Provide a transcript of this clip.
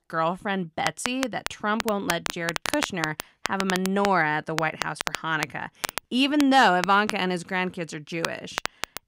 girlfriend, Betsy, that Trump won't let Jared Kushner have a menorah at the White House for Hanukkah, even though Ivanka and his grandkids are Jewish.